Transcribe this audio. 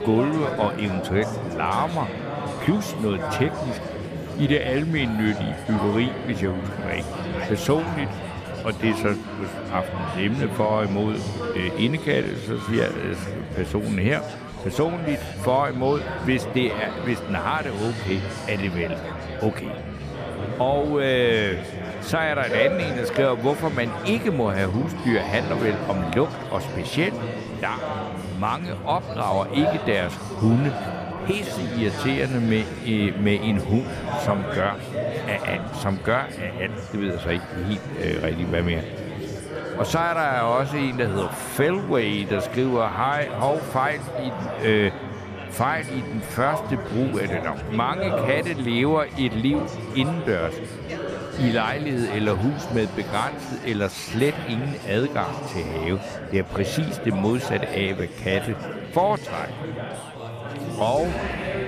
gulve og eventuelt larmer. Plus noget teknisk i det almindelige byggeri, hvis jeg husker rigtigt personligt og det er så aftens emne for og imod indekaldelse, så siger personen her, personligt for og imod, hvis, det er, hvis den har det okay, er det vel okay. Og øh, så er der en anden en, der skriver, hvorfor man ikke må have husdyr handler vel om lugt og specielt larm. Mange opdrager ikke deres hunde. Pisse irriterende med, øh, med en hund, som gør, af, af, som gør af alt. Det ved jeg så ikke helt øh, rigtigt, hvad mere. Og så er der også en, der hedder Fellway der skriver Hov fejl, øh, fejl i den første brug af den om. Mange katte lever et liv indendørs. I lejlighed eller hus med begrænset eller slet ingen adgang til have. Det er præcis det modsatte af, hvad katte foretrækker. Og